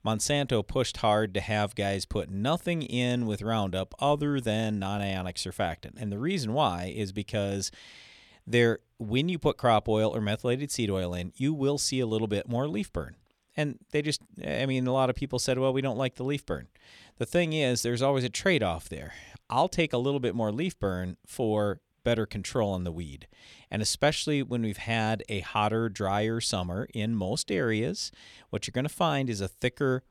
Monsanto pushed hard to have guys put nothing in with roundup other than non-ionic surfactant. And the reason why is because there when you put crop oil or methylated seed oil in, you will see a little bit more leaf burn. And they just I mean, a lot of people said, well, we don't like the leaf burn. The thing is there's always a trade-off there. I'll take a little bit more leaf burn for, Better control on the weed. And especially when we've had a hotter, drier summer in most areas, what you're going to find is a thicker